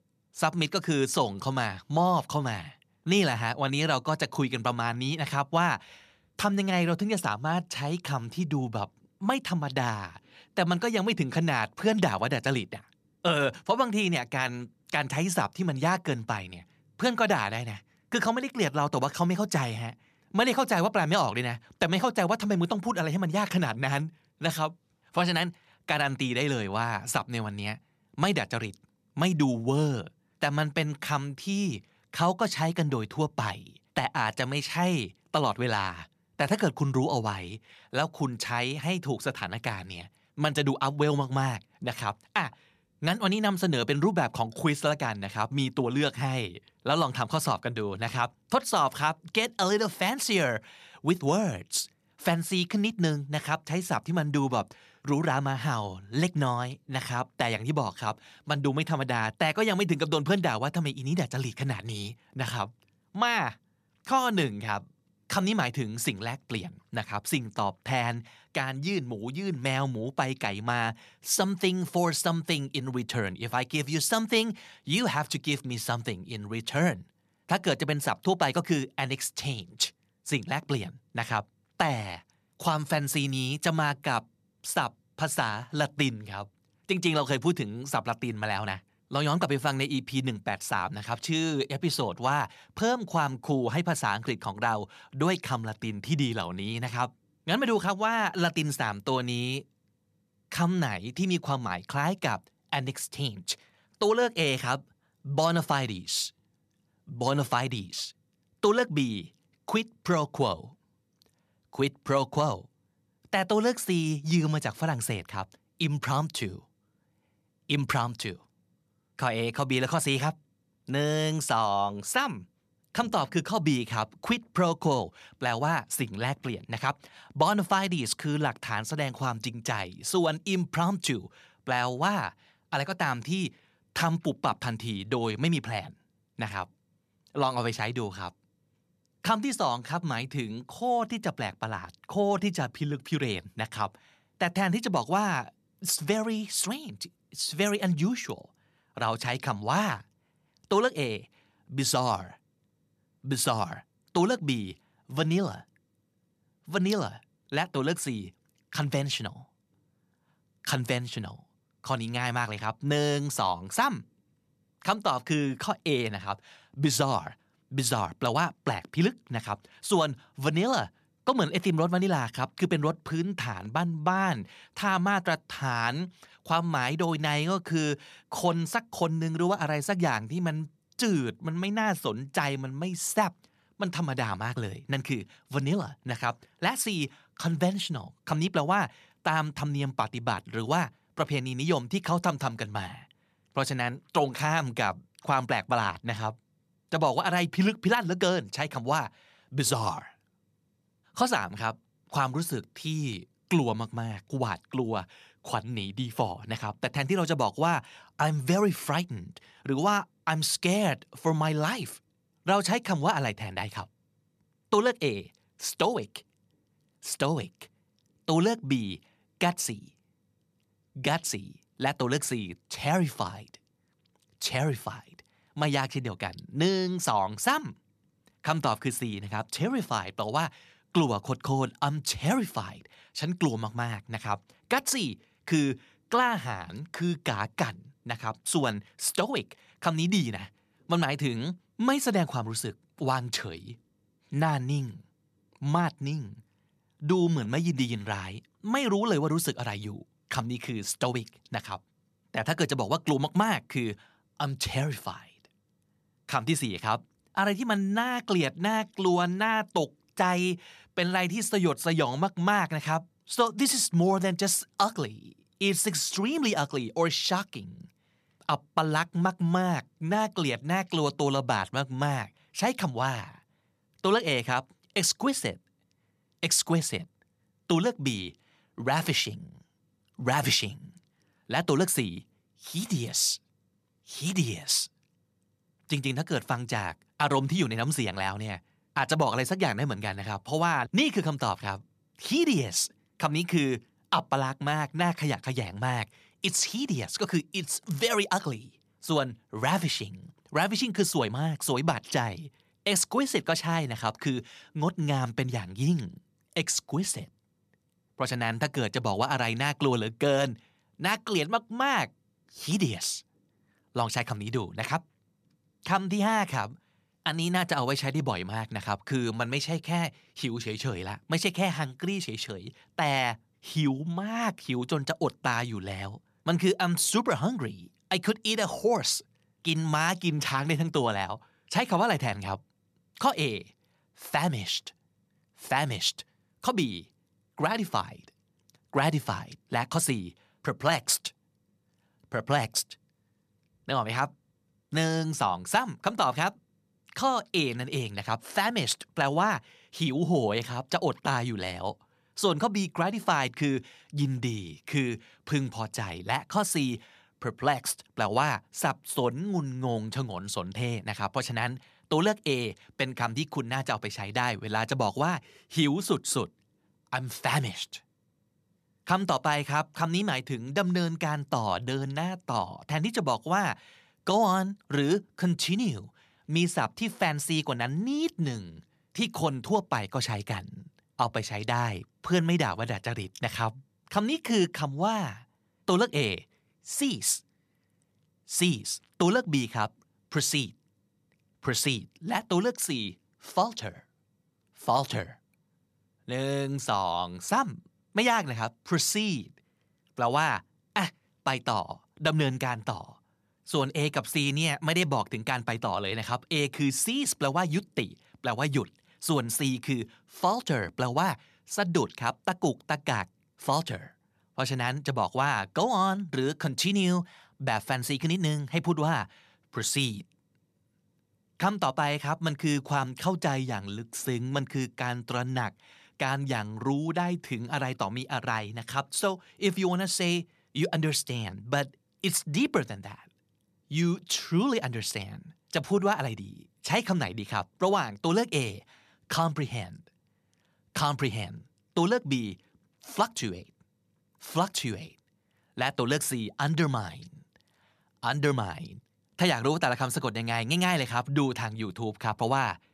ับมิตก็คือส่งเข้ามามอบเข้ามานี่แหละฮะวันนี้เราก็จะคุยกันประมาณนี้นะครับว่าทํายังไงเราถึงจะสามารถใช้คําที่ดูแบบไม่ธรรมดาแต่มันก็ยังไม่ถึงขนาดเพื่อนด่าว่าด่าจริตอ่ะเออเพราะบางทีเนี่ยการการใช้ศัพท์ที่มันยากเกินไปเนี่ยเพื่อนก็ด่าได้นะคือเขาไม่ได้เกลียดเราแต่ว่าเขาไม่เข้าใจฮะไม่ได้เข้าใจว่าแปลไม่ออกด้วยนะแต่ไม่เข้าใจว่าทำไมมึงต้องพูดอะไรให้มันยากขนาดนั้นนะครับเพราะฉะนั้นการันตีได้เลยว่าศัพท์ในวันเนี้ยไม่ไดัดจริตไม่ดูเวอร์แต่มันเป็นคําที่เขาก็ใช้กันโดยทั่วไปแต่อาจจะไม่ใช่ตลอดเวลาแต่ถ้าเกิดคุณรู้เอาไว้แล้วคุณใช้ให้ถูกสถานการณ์เนี่ยมันจะดูอัพเวลมากๆนะครับอ่ะงั้นวันนี้นําเสนอเป็นรูปแบบของควิซละกันนะครับมีตัวเลือกให้แล้วลองทําข้อสอบกันดูนะครับทดสอบครับ get a little fancier with words แฟนซีขึนนิดนึงนะครับใช้ศัพท์ที่มันดูแบบรู้รามาเหา่าเล็กน้อยนะครับแต่อย่างที่บอกครับมันดูไม่ธรรมดาแต่ก็ยังไม่ถึงกับโดนเพื่อนดาว่วาทําไมอีนี้ดดาจะหลีดขนาดนี้นะครับมาข้อหนึ่งครับคำนี้หมายถึงสิ่งแลกเปลี่ยนนะครับสิ่งตอบแทนการยื่นหมูยื่นแมวหมูไปไก่มา something for something in return if i give you something you have to give me something in return ถ้าเกิดจะเป็นศัพท์ทั่วไปก็คือ an exchange สิ่งแลกเปลี่ยนนะครับแต่ความแฟนซีนี้จะมากับศัพท์ภาษาละตินครับจริงๆเราเคยพูดถึงศัพท์ละตินมาแล้วนะเราย้อนกลับไปฟังใน EP 183นะครับชื่อเอพิโซดว่าเพิ่มความคู่ให้ภาษาอังกฤษของเราด้วยคำละตินที่ดีเหล่านี้นะครับงั้นมาดูครับว่าละติน3ตัวนี้คำไหนที่มีความหมายคล้ายกับ a n exchange ตัวเลือก A ครับ bonafides bonafides ตัวเลือก B quid pro quo q u i d pro quo แต่ตัวเลือก c ยืมมาจากฝรั่งเศสครับ impromptu impromptu ข้อ a ข้อ b และข้อ c ครับ 1...2...3... ําคำตอบคือข้อ b ครับ q u i d pro quo แปลว่าสิ่งแลกเปลี่ยนนะครับ bona fides คือหลักฐานแสดงความจริงใจส่วน impromptu แปลว่าอะไรก็ตามที่ทำปุบป,ปรับทันทีโดยไม่มีแผนนะครับลองเอาไปใช้ดูครับคำที่สองครับหมายถึงโค้ที่จะแปลกประหลาดโค้ที่จะพิลึกพิเรนนะครับแต่แทนที่จะบอกว่า it's very strange it's very unusual เราใช้คําว่าตัวเลือก A bizarre bizarre ตัวเลือก B vanilla vanilla และตัวเลือก C conventional conventional ข้อนี้ง่ายมากเลยครับหนึ่งสองาคำตอบคือข้อ A นะครับ bizarre bizarre แปลว่าแปลกพิลึกนะครับส่วน vanilla ก็เหมือนไอติมรสวานิลาครับคือเป็นรสพื้นฐานบ้านบ้านถ้ามาตรฐานความหมายโดยในก็คือคนสักคนนึงรู้ว่าอะไรสักอย่างที่มันจืดมันไม่น่าสนใจมันไม่แซ่บมันธรรมดามากเลยนั่นคือ vanilla นะครับและ C conventional คำนี้แปลว่าตามธรรมเนียมปฏิบัติหรือว่าประเพณีนิยมที่เขาทำทำกันมาเพราะฉะนั้นตรงข้ามกับความแปลกประหลาดนะครับจะบอกว่าอะไรพิลึกพิลั่นเหลือเกินใช้คำว่า bizarre ข้อ3ครับความรู้สึกที่กลัวมากๆก,ากวาดกลัวขวัญหนี้ีี a อนะครับแต่แทนที่เราจะบอกว่า I'm very frightened หรือว่า I'm scared for my life เราใช้คำว่าอะไรแทนได้ครับตัวเลือก A stoic stoic ตัวเลือก B gutsy gutsy และตัวเลือก C terrified terrified ไม่ยากเช่นเดียวกัน 1, 2, ึ่สซ้สำคำตอบคือ4นะครับ terrified แปลว่ากลัวขดโคลน I'm terrified ฉันกลัวมากๆกนะครับ gutsy คือกล้าหาญคือกากันนะครับส่วน stoic คำนี้ดีนะมันหมายถึงไม่แสดงความรู้สึกวางเฉยหน้านิ่งมาดนิ่งดูเหมือนไม่ยินดียินร้ายไม่รู้เลยว่ารู้สึกอะไรอยู่คำนี้คือ stoic นะครับแต่ถ้าเกิดจะบอกว่ากลัวมากๆคือ I'm terrified คำที่สครับอะไรที่มันน่าเกลียดน่ากลัวน่าตกใจเป็นอะไรที่สยดสยองมากๆนะครับ so this is more than just ugly it's extremely ugly or shocking อับปลักษ์มากๆน่าเกลียดน่ากลัวตัวระบาดมากๆใช้คําว่าตัวเลือก A ครับ exquisite exquisite ตัวเลือก B ravishing ravishing และตัวเลือกส hideous hideous จริงๆถ้าเกิดฟังจากอารมณ์ที่อยู่ในน้ำเสียงแล้วเนี่ยอาจจะบอกอะไรสักอย่างได้เหมือนกันนะครับเพราะว่านี่คือคำตอบครับ hideous คำนี้คืออับปะลักมากน่าขยะแขยงมาก it's hideous ก็คือ it's very ugly ส่วน ravishing ravishing คือสวยมากสวยบาดใจ exquisite ก็ใช่นะครับคืองดงามเป็นอย่างยิ่ง exquisite เพราะฉะนั้นถ้าเกิดจะบอกว่าอะไรน่ากลัวหลือเกินน่าเกลียดมากๆ hideous ลองใช้คำนี้ดูนะครับคำที่5ครับอันนี้น่าจะเอาไว้ใช้ได้บ่อยมากนะครับคือมันไม่ใช่แค่หิวเฉยๆล้วไม่ใช่แค่หังกรีเฉยๆแต่หิวมากหิวจนจะอดตาอยู่แล้วมันคือ I'm super hungry I could eat a horse กินม้ากิกนช้างได้ทั้งตัวแล้วใช้คาว่าอะไรแทนครับข้อ A famished famished ข้อ B gratified gratified และข้อ C perplexed perplexed น่องออกไหมครับหนึ่งสองซ้ำคำตอบครับข้อ A นั่นเองนะครับ famished แปลว่าหิวโหยครับจะอดตายอยู่แล้วส่วนข้อ b gratified คือยินดีคือพึงพอใจและข้อ C perplexed แปลว่าสับสนงุนงงชงนสนเทนะครับเพราะฉะนั้นตัวเลือก A เป็นคำที่คุณน่าจะเอาไปใช้ได้เวลาจะบอกว่าหิวสุดๆ I'm famished คำต่อไปครับคำนี้หมายถึงดำเนินการต่อเดินหน้าต่อแทนที่จะบอกว่า Go on หรือ continu e มีศัพท์ที่แฟนซีกว่านั้นนิดหนึ่งที่คนทั่วไปก็ใช้กันเอาไปใช้ได้เพื่อนไม่ด่าว่าดาจริตนะครับคำนี้คือคำว่าตัวเลือก A cease cease ตัวเลือก B ครับ proceed proceed และตัวเลือก C falter falter หนึ �on no ่งสองซ้ำไม่ยากนะครับ proceed แปลว่าอ่ะไปต่อดำเนินการต่อส่วน a กับ c เนี่ยไม่ได้บอกถึงการไปต่อเลยนะครับ a คือ cease แปลว่ายุติแปลว่าหยุดส่วน c คือ falter แปลว่าสะดุดครับตะกุกตะกัก falter เพราะฉะนั้นจะบอกว่า go on หรือ continue แบบ f a n ซีขึ้นนิดนึงให้พูดว่า proceed คำต่อไปครับมันคือความเข้าใจอย่างลึกซึ้งมันคือการตระหนักการอย่างรู้ได้ถึงอะไรต่อมีอะไรนะครับ so if you wanna say you understand but it's deeper than that You truly understand จะพูดว่าอะไรดีใช้คำไหนดีครับระหว่างตัวเลือก A comprehend comprehend ตัวเลือก B fluctuate fluctuate และตัวเลือก C undermine undermine ถ้าอยากรู้ว่าแต่ละคำสะกดยังไงง่ายๆเลยครับดูทาง YouTube ครับเพราะว่า